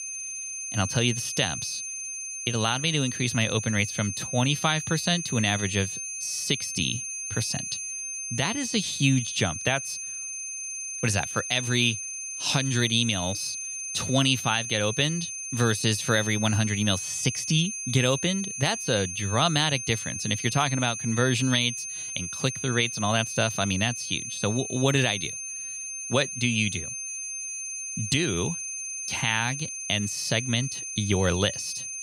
and I'll tell you the steps, it allowed me to increase my open rates from 25 percent to an average of 60 percent. That is a huge jump. That's what is that? For every 100 emails, 25 get opened versus for every 100 emails, 60 get opened. That's a dramatic difference. And if you're talking about conversion rates and click through rates and all that stuff, I mean, that's huge. So, w- what did I do? What do you do? Do tag and segment your list.